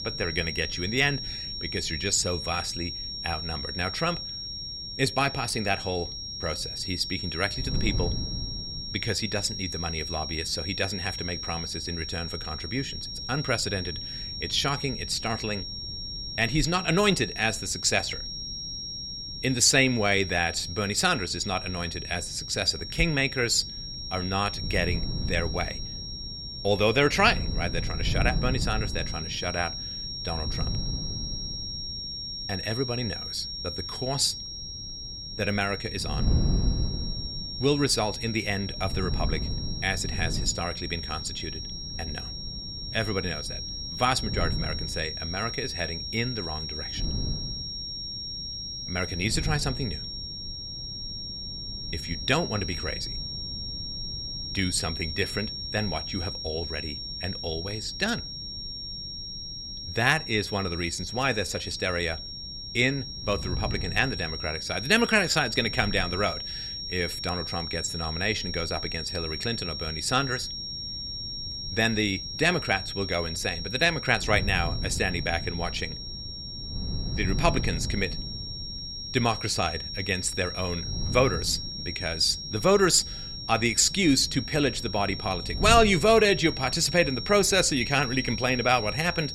but they're going to get you in the end because you're just so vastly outnumbered now trump is bypassing that whole process he's speaking directly to the people because he doesn't need the money of lobbyists, so he doesn't have to make promises in return for contributions. It's unprecedented, it's shocking, it's startling, and he's not anointed as the successor in the same way that Bernie Sanders is not anointed as the successor. The Kingmakers are not getting their way, although they're trying, right? They're trying to shut out Bernie Sanders, they're trying to shut out Donald Trump. And everybody knows that the course that America is on will result in the end of the republic as it has historically been constituted and known everybody knows that the vast majority of americans say america is heading in the wrong direction america needs to try something new if you don't want to be crazy do something different than what you have already and always done that is one of the reasons why there's such hysteria in both the Republican and the Democratic side. The Democratic side is going to come down the road. If Donald Trump gets the nomination and goes up against Hillary Clinton or Bernie Sanders, then the Democrats will go insane. But the Democrats right now are standing back and watching the Republicans commit democracy against their own voters because the voters are the excuse to pillage the body politic. Well, you voted, you participate in the process, so you can't really complain about what happened.